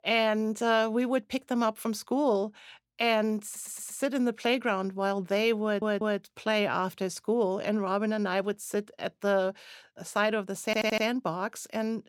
and uh, we would pick them up from school and sit in the playground while they would play after school. And Robin and I would sit at the side of the sandbox and